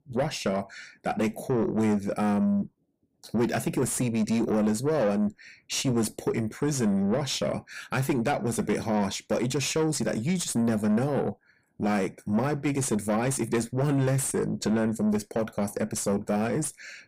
Russia that they caught with um with I think it was CBD oil as well and she was put in prison in Russia. I think that was a bit harsh, but it just shows you that you just never know. Like my biggest advice if there's one lesson to learn from this podcast episode guys,